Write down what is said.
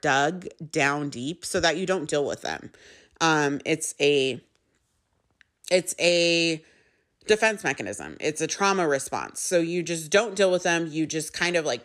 dug down deep so that you don't deal with them um it's a it's a defense mechanism it's a trauma response so you just don't deal with them you just kind of